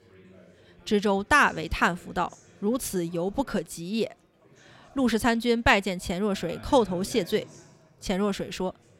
？”知州大为叹服，道：“如此犹不可及也。”陆氏参军拜见钱若水，叩头谢罪。钱若水说